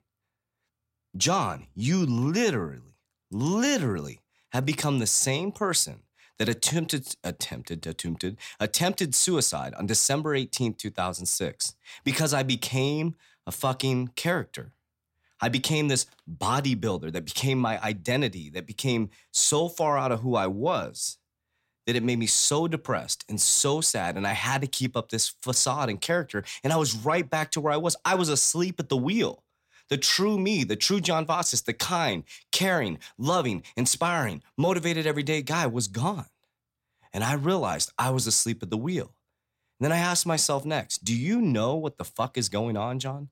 John, you literally literally have become the same person that attempted attempted attempted attempted suicide on December 18th, 2006 because I became a fucking character. I became this bodybuilder that became my identity, that became so far out of who I was that it made me so depressed and so sad. And I had to keep up this facade and character. And I was right back to where I was. I was asleep at the wheel. The true me, the true John Vossis, the kind, caring, loving, inspiring, motivated everyday guy was gone. And I realized I was asleep at the wheel. And then I asked myself next Do you know what the fuck is going on, John?